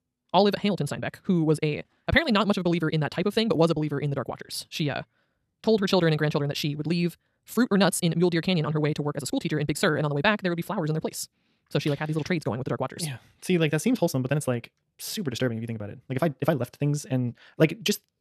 olive hamilton steinbeck who was a apparently not much of a believer in that type of thing but was a believer in the dark watchers she uh, told her children and grandchildren that she would leave fruit or nuts in mule deer canyon on her way to work as a school teacher in big sur and on the way back there would be flowers in their place so she like had these little trades going with the dark watchers yeah see like that seems wholesome but then it's like super disturbing if you think about it like if i if i left things and like just